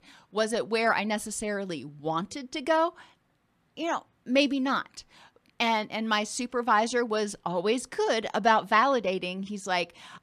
was it where i necessarily wanted to go you know maybe not and and my supervisor was always good about validating he's like